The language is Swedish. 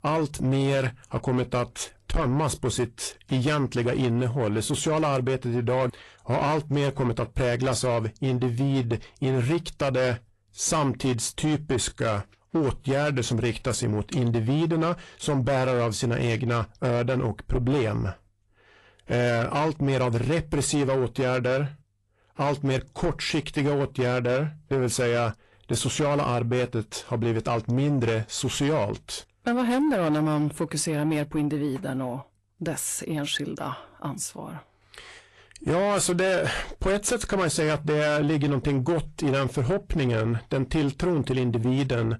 allt mer har kommit att tömmas på sitt egentliga innehåll. Det sociala arbetet idag har alltmer kommit att präglas av individinriktade samtidstypiska åtgärder som riktar sig mot individerna som bärar av sina egna öden och problem. Allt mer av repressiva åtgärder, allt mer kortsiktiga åtgärder, det vill säga det sociala arbetet har blivit allt mindre socialt. Men vad händer då när man fokuserar mer på individen och dess enskilda ansvar? Ja, alltså det, på ett sätt kan man ju säga att det ligger någonting gott i den förhoppningen, den tilltron till individen